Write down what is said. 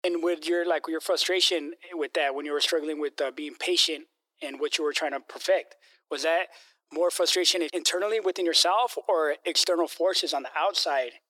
and with your like your frustration with that when you were struggling with uh, being patient and what you were trying to perfect was that more frustration internally within yourself or external forces on the outside